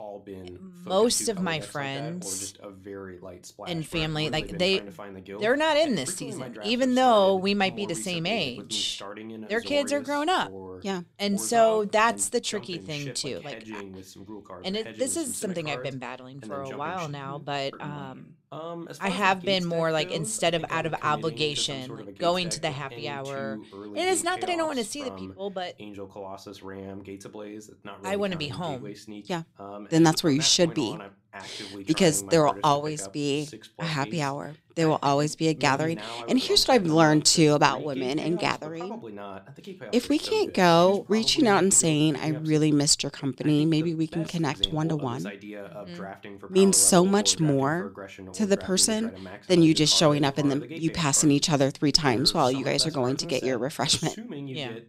most of my friends and family like they they're not in this season even though we might be the same age their kids are grown up yeah and so that's the tricky thing too like and it, this is something i've been battling for a while now mm-hmm. but um i have been more like instead of out of obligation like going to the happy hour and it's not that i don't want to see the people but i want to be home yeah then that's where you should be because there will always be a happy hour there will always be a gathering and here's what i've learned too about women and gathering if we can't go reaching out and saying i really missed your company maybe we can connect one-to-one mm-hmm. means so much more to the person than you just showing up and then you passing each other three times while you guys are going to get your refreshment yeah